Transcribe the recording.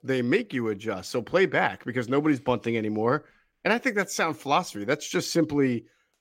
they make you adjust. So play back because nobody's bunting anymore. And I think that's sound philosophy. That's just simply